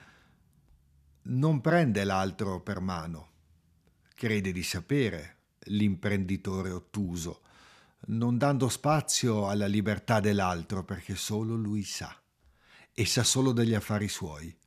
Non prende l'altro per mano, crede di sapere, l'imprenditore ottuso non dando spazio alla libertà dell'altro perché solo lui sa e sa solo degli affari suoi